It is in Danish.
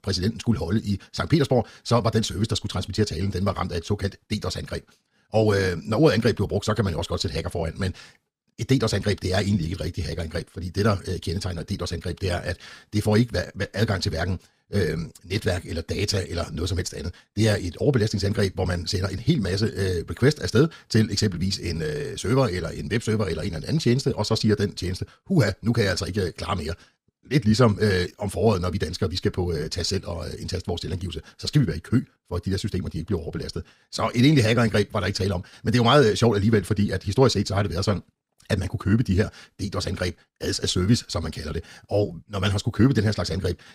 præsidenten skulle holde i St. Petersborg, så var den service, der skulle transmittere talen, den var ramt af et såkaldt DDoS-angreb. Og øh, når ordet angreb bliver brugt, så kan man jo også godt sætte hacker foran, men et DDoS-angreb, det er egentlig ikke et rigtigt hackerangreb, fordi det, der øh, kendetegner et DDoS-angreb, det er, at det får ikke væ- væ- adgang til hverken øh, netværk eller data eller noget som helst andet. Det er et overbelastningsangreb, hvor man sender en hel masse øh, request afsted til eksempelvis en øh, server eller en webserver eller en eller anden, anden tjeneste, og så siger den tjeneste, "huha nu kan jeg altså ikke øh, klare mere lidt ligesom øh, om foråret når vi danskere vi skal på øh, at selv og øh, indtaste vores selvangivelse så skal vi være i kø for at de der systemer de ikke bliver overbelastet. Så et egentlig hackerangreb var der ikke tale om, men det er jo meget øh, sjovt alligevel fordi at historisk set så har det været sådan at man kunne købe de her DDoS angreb As a service som man kalder det. Og når man har skulle købe den her slags angreb,